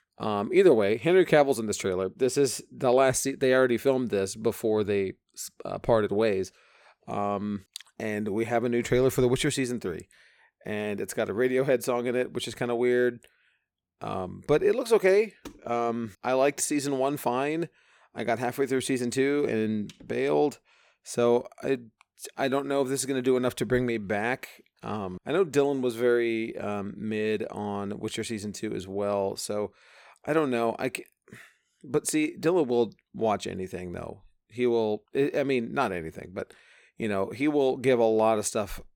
Um, either way, Henry Cavill's in this trailer. This is the last... Se- they already filmed this before they uh, parted ways. Um, and we have a new trailer for The Witcher Season 3. And it's got a Radiohead song in it, which is kind of weird. Um, but it looks okay. Um, I liked Season 1 fine. I got halfway through Season 2 and bailed. So I, I don't know if this is going to do enough to bring me back... Um, I know Dylan was very um, mid on Witcher season 2 as well. So I don't know. I can't... But see Dylan will watch anything though. He will I mean not anything, but you know, he will give a lot of stuff